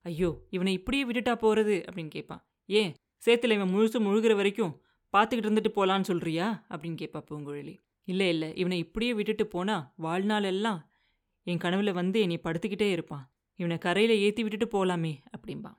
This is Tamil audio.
ஐயோ இவனை இப்படியே விட்டுட்டா போகிறது அப்படின்னு கேட்பான் ஏன் சேத்துல இவன் முழுசு முழுகிற வரைக்கும் பார்த்துக்கிட்டு இருந்துட்டு போகலான்னு சொல்கிறியா அப்படின்னு கேட்பா பூங்குழலி இல்லை இல்லை இவனை இப்படியே விட்டுட்டு போனால் எல்லாம் என் கனவில் வந்து என்னை படுத்துக்கிட்டே இருப்பான் இவனை கரையில் ஏற்றி விட்டுட்டு போகலாமே அப்படிம்பா